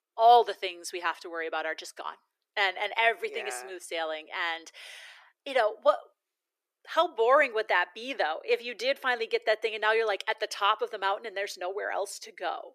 all the things we have to worry about are just gone and and everything yeah. is smooth sailing and you know what how boring would that be though if you did finally get that thing and now you're like at the top of the mountain and there's nowhere else to go